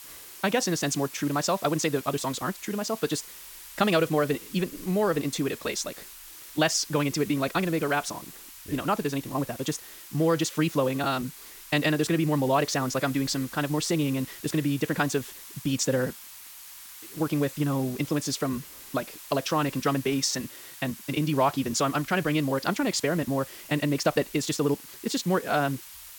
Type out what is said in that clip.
I guess in a sense more true to myself. I wouldn't say the other songs aren't true to myself, but just coming out of more of an even more of an intuitive place like less going into it being like I'm going to make a rap song. Yeah. You know, not that there's anything wrong with that, but just more just free flowing um and and there's going to be more melodic sounds like I'm doing some kind of more singing and there's going to be different kinds of beats that are working with, you know, influences from like electronic and drum and bass and and an indie rock even. So I'm I'm trying to bring in more I'm trying to experiment more and and make stuff that is just a little it's just more um